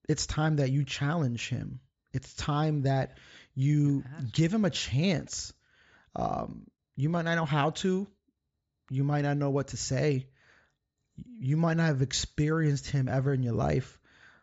it's time that you challenge him. It's time that you give him a chance. Um, you might not know how to. You might not know what to say you might not have experienced him ever in your life